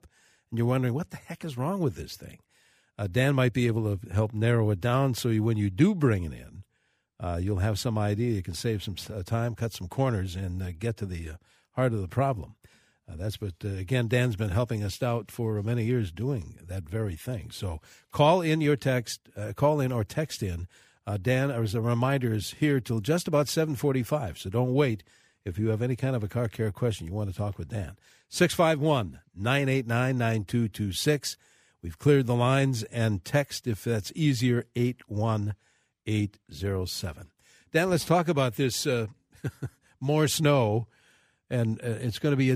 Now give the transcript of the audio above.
and you're wondering what the heck is wrong with this thing, uh, Dan might be able to help narrow it down. So you, when you do bring it in, uh, you'll have some idea. You can save some time, cut some corners, and uh, get to the uh, heart of the problem. Uh, that's but uh, again Dan's been helping us out for many years doing that very thing. So call in your text, uh, call in or text in. Uh, Dan, as a reminder, is here till just about 7:45, so don't wait. If you have any kind of a car care question, you want to talk with Dan. 651-989-9226. We've cleared the lines and text if that's easier 81807. Dan, let's talk about this uh, more snow and it's going to be a